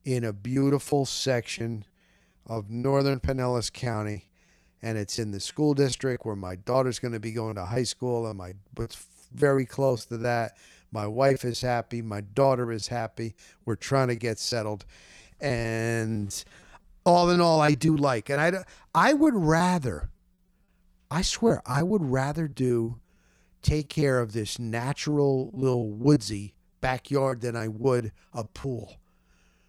in a beautiful section of northern pinellas county. and it's in the school district where my daughter's going to be going to high school. and my but it's very close to that. my wife is happy. my daughter is happy. we're trying to get settled. and all in all, i do like. and i, I would rather. I swear I would rather do take care of this natural little woodsy backyard than I would a pool.